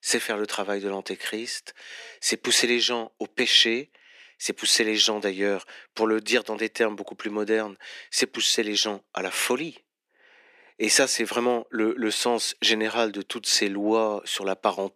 c'est faire le travail de l'antéchrist c'est pousser les gens au péché c'est pousser les gens, d'ailleurs, pour le dire dans des termes beaucoup plus modernes, c'est pousser les gens à la folie. Et ça, c'est vraiment le, le sens général de toutes ces lois sur la